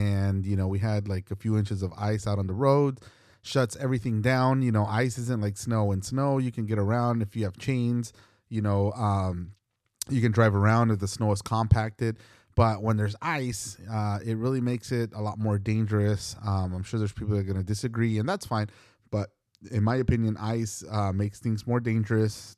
you know, we had like a few inches of ice out on the road, shuts everything down. You know, ice isn't like snow and snow. You can get around if you have chains. You know, um, you can drive around if the snow is compacted. But when there's ice, uh, it really makes it a lot more dangerous. Um, I'm sure there's people that are going to disagree, and that's fine. But in my opinion, ice uh, makes things more dangerous